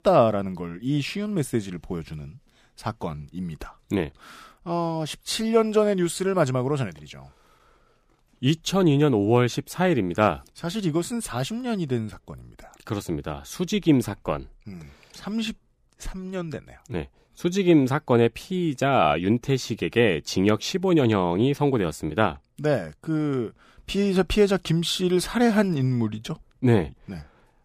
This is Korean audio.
걸이 쉬운 메시지를 보여주는 사건입니다. 네. 어, 17년 전의 뉴스를 마지막으로 전해드리죠. 2002년 5월 14일입니다. 사실 이것은 40년이 된 사건입니다. 그렇습니다. 수지김 사건. 음, 33년 됐네요. 네. 수지김 사건의 피의자 윤태식에게 징역 15년형이 선고되었습니다. 네. 그, 피의자, 피해자 김 씨를 살해한 인물이죠? 네. 네.